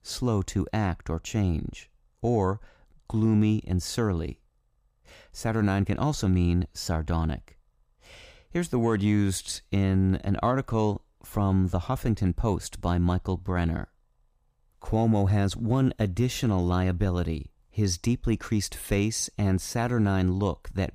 slow to act or change, or gloomy and surly. Saturnine can also mean sardonic. Here's the word used in an article from the Huffington Post by Michael Brenner Cuomo has one additional liability. His deeply creased face and saturnine look that